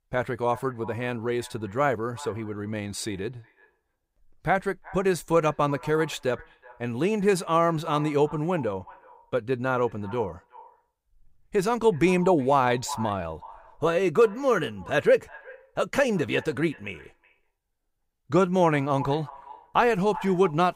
Patrick offered with a hand raised to the driver so he would remain seated. Patrick put his foot up on the carriage step and leaned his arms on the open window, but did not open the door. His uncle beamed a wide smile. Why, good morning, Patrick. How kind of you to greet me! Good morning, Uncle. I had hoped you would not